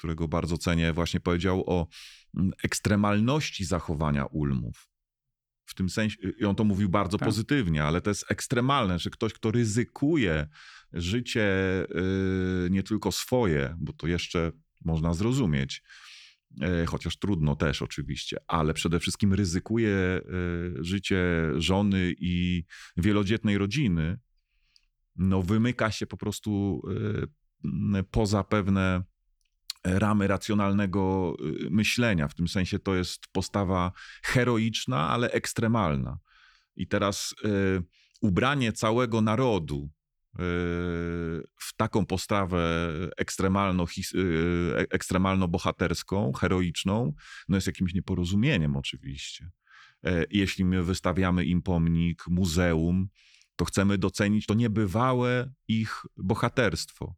bardzo cenię, właśnie powiedział o ekstremalności zachowania Ulmów. W tym sensie, i on to mówił bardzo tak. pozytywnie, ale to jest ekstremalne, że ktoś, kto ryzykuje życie nie tylko swoje, bo to jeszcze można zrozumieć, Chociaż trudno też oczywiście, ale przede wszystkim ryzykuje życie żony i wielodzietnej rodziny, no wymyka się po prostu poza pewne ramy racjonalnego myślenia. W tym sensie to jest postawa heroiczna, ale ekstremalna. I teraz ubranie całego narodu. W taką postawę ekstremalno-bohaterską, ekstremalno heroiczną, no jest jakimś nieporozumieniem oczywiście. Jeśli my wystawiamy im pomnik, muzeum, to chcemy docenić to niebywałe ich bohaterstwo,